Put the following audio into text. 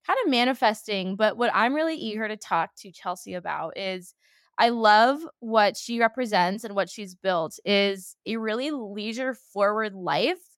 kind of manifesting. But what I'm really eager to talk to Chelsea about is. I love what she represents and what she's built is a really leisure forward life